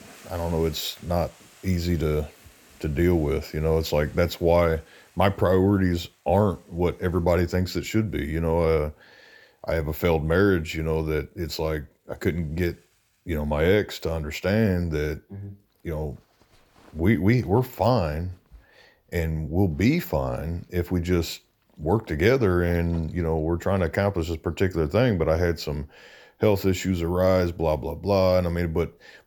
i don't know it's not easy to to deal with you know it's like that's why my priorities aren't what everybody thinks it should be you know uh, i have a failed marriage you know that it's like i couldn't get you know my ex to understand that mm-hmm. you know we we we're fine and we'll be fine if we just work together and you know we're trying to accomplish this particular thing but i had some health issues arise blah blah blah and i mean but